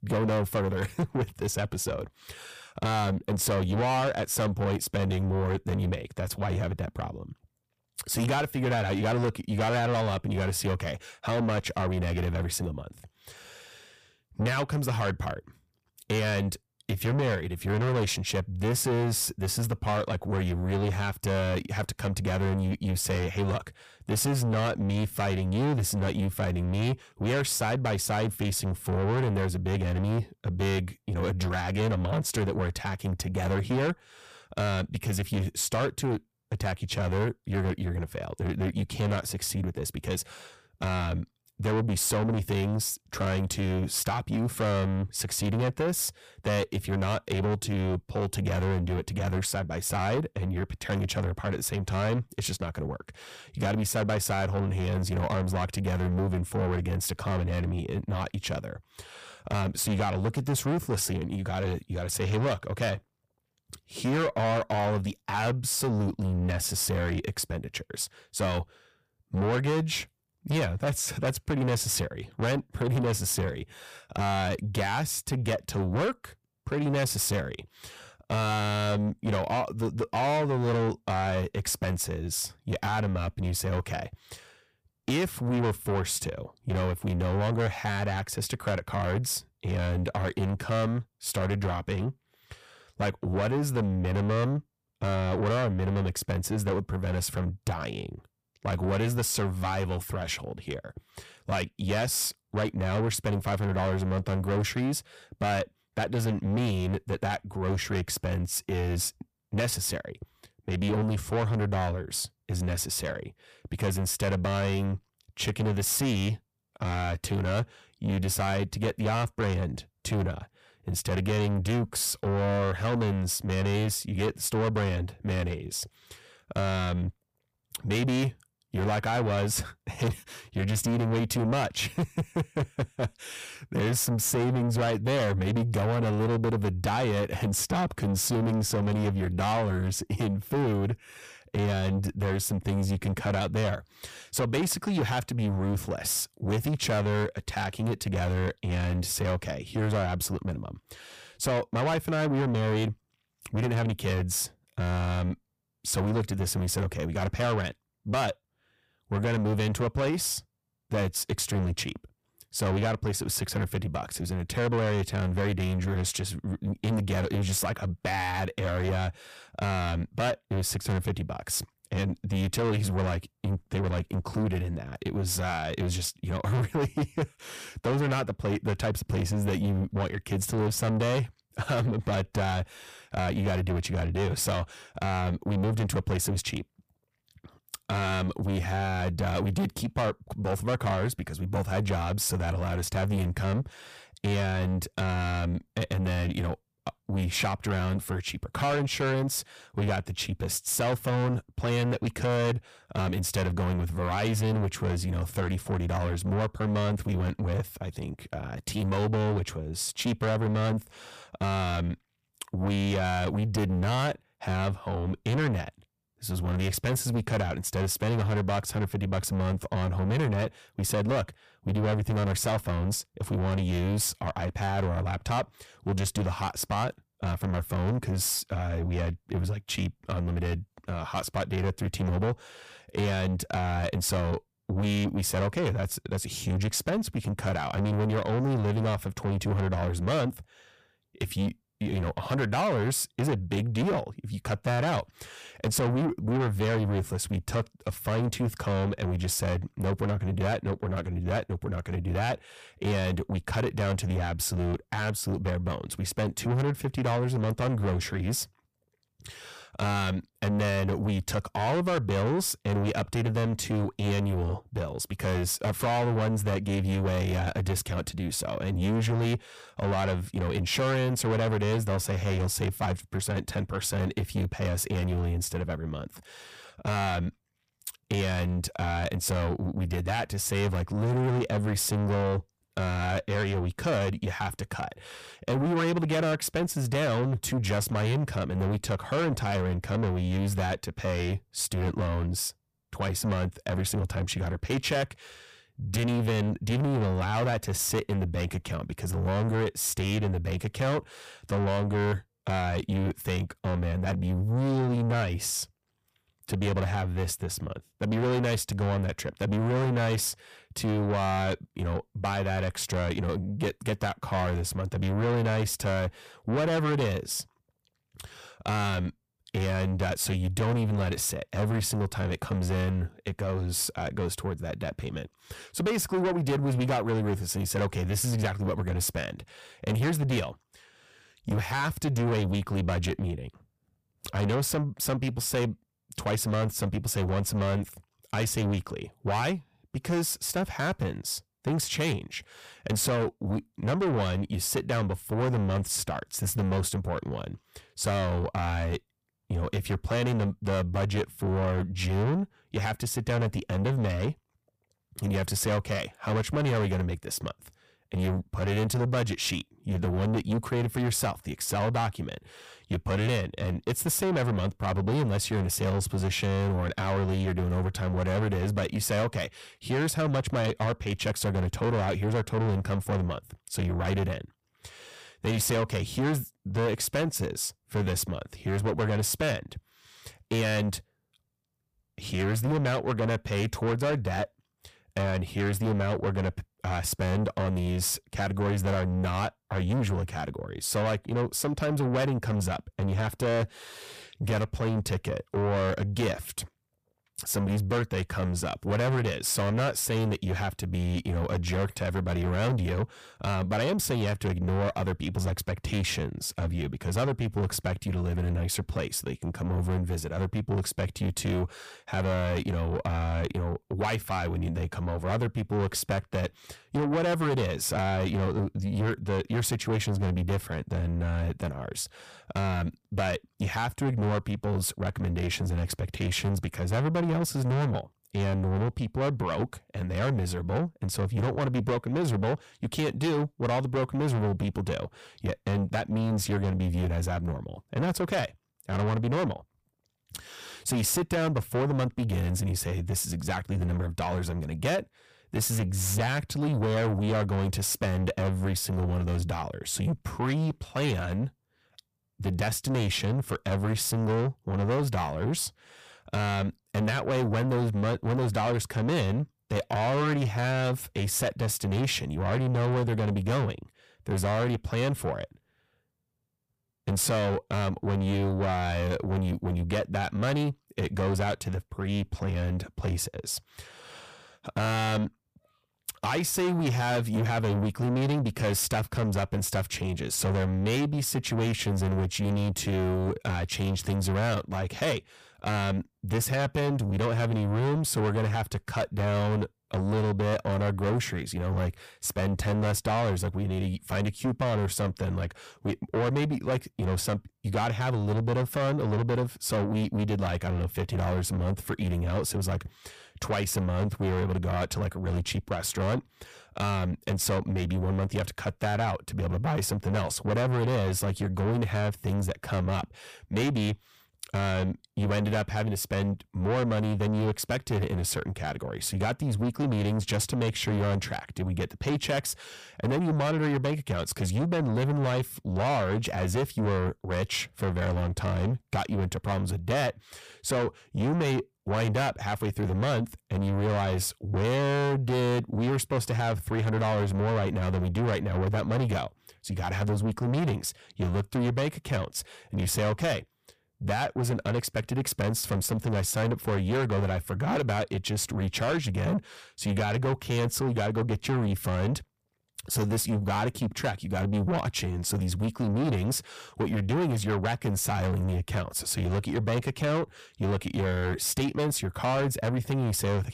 go no further with this episode. Um, and so you are at some point spending more than you make. That's why you have a debt problem. So you got to figure that out. You got to look, you got to add it all up and you got to see okay, how much are we negative every single month? Now comes the hard part. And if you're married, if you're in a relationship, this is, this is the part like where you really have to have to come together and you, you say, Hey, look, this is not me fighting you. This is not you fighting me. We are side by side facing forward. And there's a big enemy, a big, you know, a dragon, a monster that we're attacking together here. Uh, because if you start to attack each other, you're going to, you're going to fail there, there, You cannot succeed with this because, um, there will be so many things trying to stop you from succeeding at this that if you're not able to pull together and do it together side by side and you're tearing each other apart at the same time it's just not going to work you got to be side by side holding hands you know arms locked together moving forward against a common enemy and not each other um, so you got to look at this ruthlessly and you got you got to say hey look okay here are all of the absolutely necessary expenditures so mortgage yeah that's that's pretty necessary. Rent pretty necessary. Uh, gas to get to work pretty necessary. Um, you know all the, the all the little uh, expenses, you add them up and you say, okay, if we were forced to, you know, if we no longer had access to credit cards and our income started dropping, like what is the minimum uh, what are our minimum expenses that would prevent us from dying? Like, what is the survival threshold here? Like, yes, right now we're spending five hundred dollars a month on groceries, but that doesn't mean that that grocery expense is necessary. Maybe only four hundred dollars is necessary because instead of buying chicken of the sea, uh, tuna, you decide to get the off-brand tuna instead of getting Dukes or Hellman's mayonnaise, you get store brand mayonnaise. Um, maybe you're like i was and you're just eating way too much there's some savings right there maybe go on a little bit of a diet and stop consuming so many of your dollars in food and there's some things you can cut out there so basically you have to be ruthless with each other attacking it together and say okay here's our absolute minimum so my wife and i we are married we didn't have any kids um, so we looked at this and we said okay we got to pay our rent but we're gonna move into a place that's extremely cheap. So we got a place that was six hundred fifty bucks. It was in a terrible area of town, very dangerous, just in the ghetto. It was just like a bad area, um, but it was six hundred fifty bucks, and the utilities were like in, they were like included in that. It was uh it was just you know a really those are not the pla- the types of places that you want your kids to live someday. Um, but uh, uh you got to do what you got to do. So um, we moved into a place that was cheap. Um, we had uh, we did keep our, both of our cars because we both had jobs so that allowed us to have the income and um, and then you know we shopped around for cheaper car insurance. We got the cheapest cell phone plan that we could. Um, instead of going with Verizon which was you know 3040 dollars more per month, we went with I think uh, T-Mobile, which was cheaper every month. Um, we, uh, we did not have home internet. This is one of the expenses we cut out. Instead of spending $100, $150 a month on home internet, we said, look, we do everything on our cell phones. If we want to use our iPad or our laptop, we'll just do the hotspot uh, from our phone because uh, we had, it was like cheap, unlimited uh, hotspot data through T Mobile. And uh, and so we we said, okay, that's, that's a huge expense we can cut out. I mean, when you're only living off of $2,200 a month, if you, you know $100 is a big deal if you cut that out. And so we we were very ruthless. We took a fine tooth comb and we just said, "Nope, we're not going to do that. Nope, we're not going to do that. Nope, we're not going to do that." And we cut it down to the absolute absolute bare bones. We spent $250 a month on groceries. Um, and then we took all of our bills and we updated them to annual bills because uh, for all the ones that gave you a, uh, a discount to do so, and usually a lot of you know insurance or whatever it is, they'll say, "Hey, you'll save five percent, ten percent if you pay us annually instead of every month." Um, and uh, and so we did that to save like literally every single uh area we could you have to cut and we were able to get our expenses down to just my income and then we took her entire income and we used that to pay student loans twice a month every single time she got her paycheck didn't even didn't even allow that to sit in the bank account because the longer it stayed in the bank account the longer uh, you think oh man that'd be really nice to be able to have this this month that'd be really nice to go on that trip that'd be really nice to uh, you know buy that extra you know get get that car this month. that'd be really nice to whatever it is um, and uh, so you don't even let it sit every single time it comes in it goes uh, goes towards that debt payment. So basically what we did was we got really ruthless and he said, okay, this is exactly what we're going to spend. And here's the deal. you have to do a weekly budget meeting. I know some some people say twice a month, some people say once a month, I say weekly. why? because stuff happens things change and so we, number one you sit down before the month starts this is the most important one so uh, you know if you're planning the, the budget for june you have to sit down at the end of may and you have to say okay how much money are we going to make this month and you put it into the budget sheet, you the one that you created for yourself, the excel document. You put it in and it's the same every month probably unless you're in a sales position or an hourly, you're doing overtime whatever it is, but you say okay, here's how much my our paychecks are going to total out. Here's our total income for the month. So you write it in. Then you say okay, here's the expenses for this month. Here's what we're going to spend. And here's the amount we're going to pay towards our debt and here's the amount we're going to uh, spend on these categories that are not our usual categories. So, like, you know, sometimes a wedding comes up and you have to get a plane ticket or a gift. Somebody's birthday comes up, whatever it is. So I'm not saying that you have to be, you know, a jerk to everybody around you, uh, but I am saying you have to ignore other people's expectations of you because other people expect you to live in a nicer place so they can come over and visit. Other people expect you to have a, you know, uh, you know, Wi-Fi when you, they come over. Other people expect that. You know, whatever it is, uh, you know, your the, your situation is going to be different than uh, than ours. Um, but you have to ignore people's recommendations and expectations because everybody else is normal. And normal people are broke and they are miserable. And so if you don't want to be broke and miserable, you can't do what all the broken, miserable people do. Yeah, and that means you're going to be viewed as abnormal. And that's okay. I don't want to be normal. So you sit down before the month begins and you say, this is exactly the number of dollars I'm going to get. This is exactly where we are going to spend every single one of those dollars. So you pre-plan the destination for every single one of those dollars, um, and that way, when those mo- when those dollars come in, they already have a set destination. You already know where they're going to be going. There's already a plan for it, and so um, when you uh, when you when you get that money, it goes out to the pre-planned places. Um i say we have you have a weekly meeting because stuff comes up and stuff changes so there may be situations in which you need to uh, change things around like hey um, this happened we don't have any room. so we're gonna have to cut down a little bit on our groceries you know like spend 10 less dollars like we need to find a coupon or something like we or maybe like you know some you gotta have a little bit of fun a little bit of so we we did like i don't know 50 dollars a month for eating out so it was like Twice a month, we were able to go out to like a really cheap restaurant, um, and so maybe one month you have to cut that out to be able to buy something else. Whatever it is, like you're going to have things that come up. Maybe um, you ended up having to spend more money than you expected in a certain category. So you got these weekly meetings just to make sure you're on track. Did we get the paychecks? And then you monitor your bank accounts because you've been living life large as if you were rich for a very long time. Got you into problems of debt. So you may. Wind up halfway through the month, and you realize where did we were supposed to have $300 more right now than we do right now? Where'd that money go? So, you got to have those weekly meetings. You look through your bank accounts and you say, okay, that was an unexpected expense from something I signed up for a year ago that I forgot about. It just recharged again. So, you got to go cancel, you got to go get your refund so this you've got to keep track you've got to be watching and so these weekly meetings what you're doing is you're reconciling the accounts so you look at your bank account you look at your statements your cards everything and you say